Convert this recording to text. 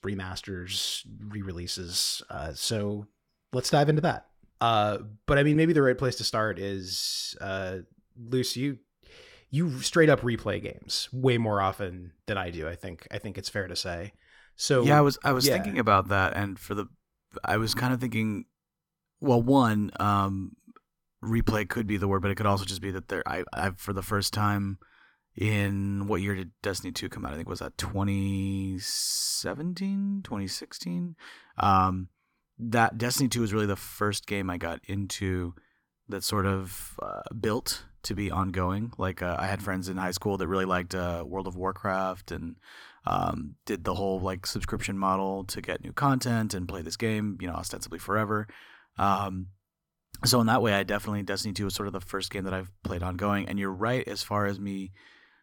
remasters, re-releases. Uh, so let's dive into that. Uh, but I mean, maybe the right place to start is, uh, lucy you you straight up replay games way more often than I do. I think, I think it's fair to say. So, yeah, I was, I was yeah. thinking about that. And for the, I was kind of thinking, well, one, um, replay could be the word, but it could also just be that there, I, I, for the first time in what year did Destiny 2 come out? I think was that 2017? 2016. Um, that Destiny 2 was really the first game I got into that sort of uh, built to be ongoing. Like, uh, I had friends in high school that really liked uh, World of Warcraft and um, did the whole like subscription model to get new content and play this game, you know, ostensibly forever. Um, so, in that way, I definitely, Destiny 2 was sort of the first game that I've played ongoing. And you're right as far as me